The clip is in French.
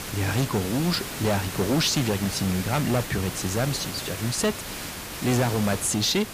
les haricots rouges les haricots rouges 6,6 mg, la purée de sésame 6,7. Les aromates séchés,